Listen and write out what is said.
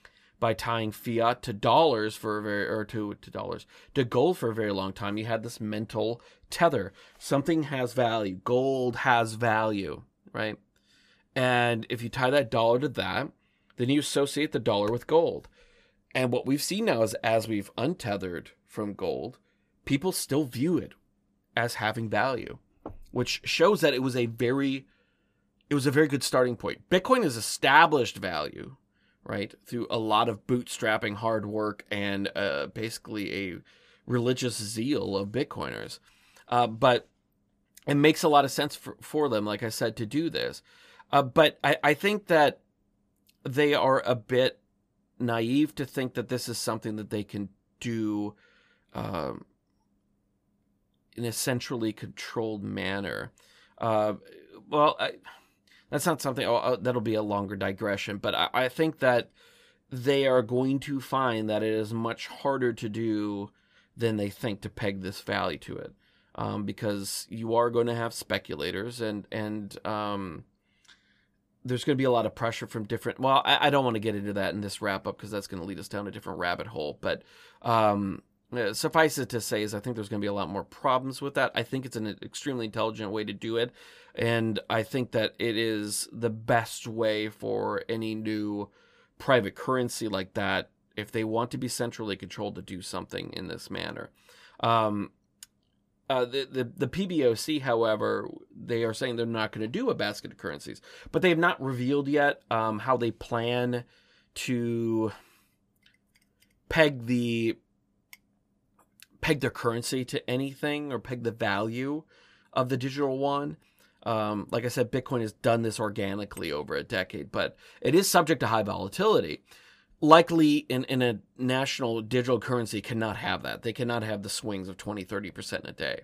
By tying fiat to dollars for a very, or to, to dollars, to gold for a very long time, you had this mental tether. Something has value. Gold has value, right? And if you tie that dollar to that, then you associate the dollar with gold. And what we've seen now is as we've untethered from gold, People still view it as having value, which shows that it was a very, it was a very good starting point. Bitcoin is established value, right? Through a lot of bootstrapping, hard work, and uh, basically a religious zeal of Bitcoiners. Uh, but it makes a lot of sense for, for them, like I said, to do this. Uh, but I, I think that they are a bit naive to think that this is something that they can do. Um, in a centrally controlled manner. Uh, well, I, that's not something oh, that'll be a longer digression. But I, I think that they are going to find that it is much harder to do than they think to peg this valley to it, um, because you are going to have speculators and and um, there's going to be a lot of pressure from different. Well, I, I don't want to get into that in this wrap up because that's going to lead us down a different rabbit hole. But um, uh, suffice it to say is I think there's gonna be a lot more problems with that I think it's an extremely intelligent way to do it and I think that it is the best way for any new private currency like that if they want to be centrally controlled to do something in this manner um, uh, the the the PBOC however they are saying they're not going to do a basket of currencies but they have not revealed yet um, how they plan to peg the peg their currency to anything or peg the value of the digital one. Um, like I said, Bitcoin has done this organically over a decade, but it is subject to high volatility. Likely in, in a national digital currency cannot have that. They cannot have the swings of 20, 30% a day.